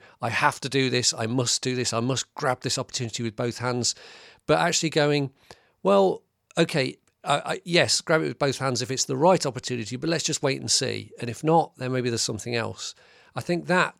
I have to do this. I must do this. I must grab this opportunity with both hands. But actually, going, well, okay, I, I, yes, grab it with both hands if it's the right opportunity, but let's just wait and see. And if not, then maybe there's something else. I think